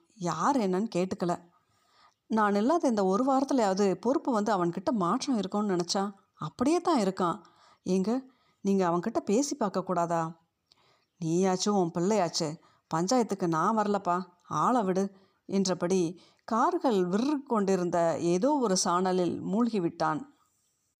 என்னன்னு கேட்டுக்கலை நான் இல்லாத இந்த ஒரு வாரத்தில் பொறுப்பு வந்து அவன்கிட்ட மாற்றம் இருக்கும்னு நினச்சா அப்படியே தான் இருக்கான் ஏங்க நீங்கள் அவன்கிட்ட பேசி பார்க்கக்கூடாதா நீயாச்சும் உன் பிள்ளையாச்சு பஞ்சாயத்துக்கு நான் வரலப்பா ஆளை விடு என்றபடி கார்கள் விற்று கொண்டிருந்த ஏதோ ஒரு சாணலில் மூழ்கி